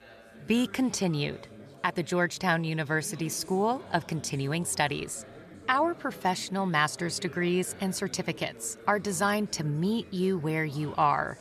Be continued at the Georgetown University School of Continuing Studies. Our professional master's degrees and certificates are designed to meet you where you are